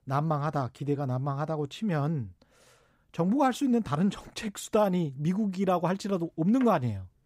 난망하다 기대가 난망하다고 치면 정부가 할수 있는 다른 정책 수단이 미국이라고 할지라도 없는 거 아니에요?